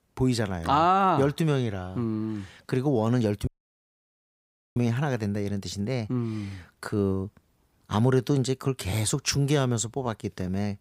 보이잖아요. 아. 12명이라. 음. 그리고 원은 12명이 하나가 된다 이런 뜻인데 음. 그 아무래도 이제 그걸 계속 중계하면서 뽑았기 때문에